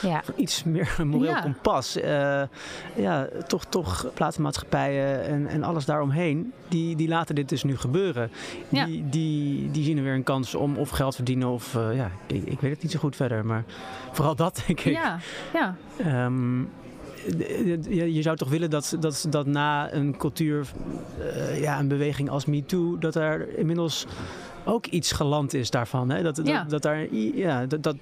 of iets meer moreel ja. kompas uh, ja toch toch plaatsmaatschappijen en en alles daaromheen die die laten dit dus nu gebeuren die ja. die, die zien er weer een kans om of geld verdienen of uh, ja ik, ik weet het niet zo goed verder maar vooral dat denk ja. ik ja ja um, je zou toch willen dat, dat, dat na een cultuur, uh, ja, een beweging als MeToo, dat er inmiddels ook iets geland is daarvan. Hè? Dat, ja. dat, dat, daar, ja, dat, dat,